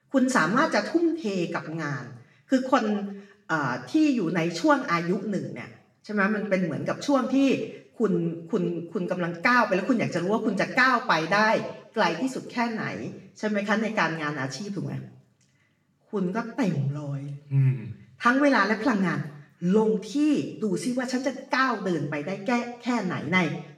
คุณสามารถจะทุ่มเทกับงานคือคนอที่อยู่ในช่วงอายุหนึ่งเนี่ยใช่ไหมมันเป็นเหมือนกับช่วงที่คุณคุณคุณกาลังก้าวไปแล้วคุณอยากจะรู้ว่าคุณจะก้าวไปได้ไกลที่สุดแค่ไหนใช่ไหมคะในการงานอาชีพถูกไหมคุณก็เต็มลอยทั้งเวลาและพลังงานลงที่ดูซิว่าฉันจะก้าวเดินไปได้แค่ไหนใน